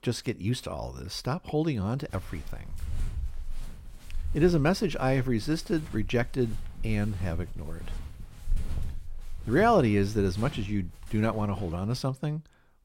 just get used to all of this. Stop holding on to everything. It is a message I have resisted, rejected, and have ignored. The reality is that as much as you do not want to hold on to something,